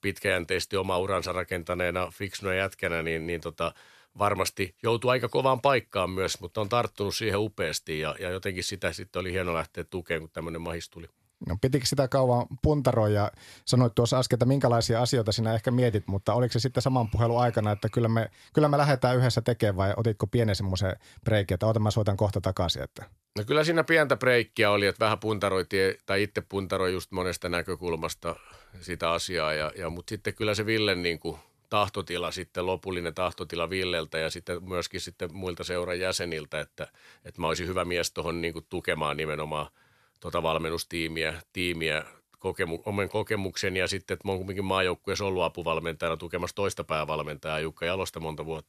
pitkäjänteisesti oma uransa rakentaneena, fiksuna jätkänä, niin, niin tota, varmasti joutuu aika kovaan paikkaan myös, mutta on tarttunut siihen upeasti ja, ja jotenkin sitä sitten oli hieno lähteä tukeen, kun tämmöinen mahistuli. No, pitikö sitä kauan puntaroi sanoit tuossa äsken, että minkälaisia asioita sinä ehkä mietit, mutta oliko se sitten saman puhelun aikana, että kyllä me, kyllä me lähdetään yhdessä tekemään vai otitko pienen semmoisen breikin, että otan mä soitan kohta takaisin. No, kyllä siinä pientä breikkiä oli, että vähän puntaroit tai itse puntaroi just monesta näkökulmasta sitä asiaa, ja, ja, mutta sitten kyllä se Ville niin tahtotila sitten, lopullinen tahtotila Villeltä ja sitten myöskin sitten muilta seuran jäseniltä, että, että mä olisin hyvä mies tuohon niin tukemaan nimenomaan tota valmennustiimiä, tiimiä, kokemu, omen kokemuksen ja sitten, että mä oon kuitenkin maajoukkueessa ollut tukemassa toista päävalmentajaa Jukka Jalosta monta